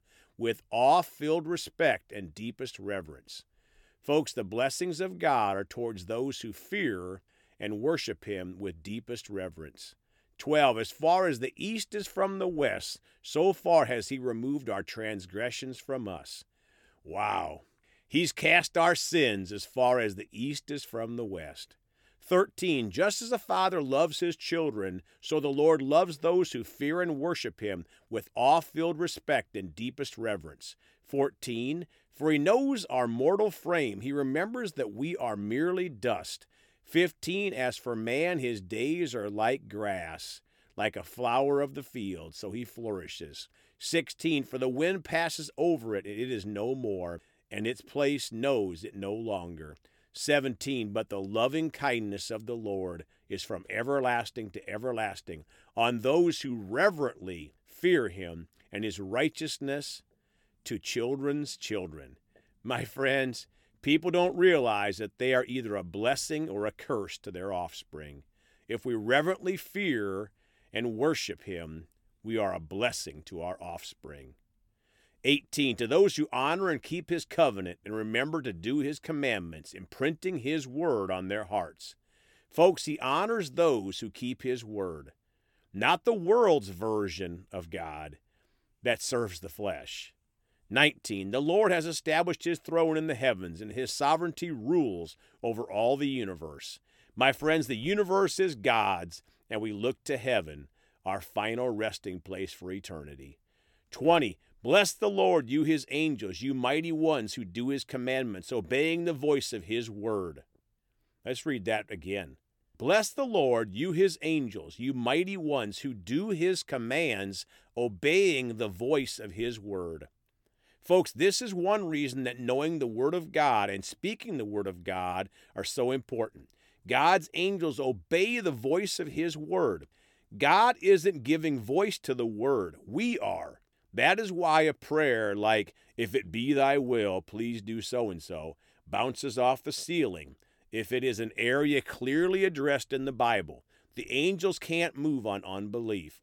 with awe filled respect and deepest reverence Folks, the blessings of God are towards those who fear and worship Him with deepest reverence. 12. As far as the East is from the West, so far has He removed our transgressions from us. Wow. He's cast our sins as far as the East is from the West. 13. Just as a father loves his children, so the Lord loves those who fear and worship Him with awe filled respect and deepest reverence. 14. For he knows our mortal frame. He remembers that we are merely dust. 15. As for man, his days are like grass, like a flower of the field, so he flourishes. 16. For the wind passes over it, and it is no more, and its place knows it no longer. 17. But the loving kindness of the Lord is from everlasting to everlasting on those who reverently fear him, and his righteousness. To children's children. My friends, people don't realize that they are either a blessing or a curse to their offspring. If we reverently fear and worship Him, we are a blessing to our offspring. 18. To those who honor and keep His covenant and remember to do His commandments, imprinting His word on their hearts. Folks, He honors those who keep His word, not the world's version of God that serves the flesh. 19. The Lord has established his throne in the heavens, and his sovereignty rules over all the universe. My friends, the universe is God's, and we look to heaven, our final resting place for eternity. 20. Bless the Lord, you his angels, you mighty ones who do his commandments, obeying the voice of his word. Let's read that again. Bless the Lord, you his angels, you mighty ones who do his commands, obeying the voice of his word. Folks, this is one reason that knowing the Word of God and speaking the Word of God are so important. God's angels obey the voice of His Word. God isn't giving voice to the Word. We are. That is why a prayer like, If it be thy will, please do so and so, bounces off the ceiling, if it is an area clearly addressed in the Bible. The angels can't move on unbelief,